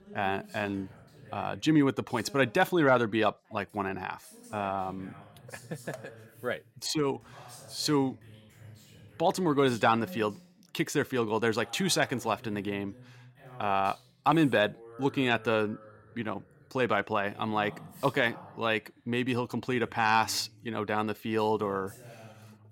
and, and uh, jimmy with the points but i'd definitely rather be up like one and a half um, right, so so Baltimore goes down the field, kicks their field goal. There's like two seconds left in the game. Uh, I'm in bed looking at the you know play by play. I'm like, okay, like maybe he'll complete a pass, you know, down the field or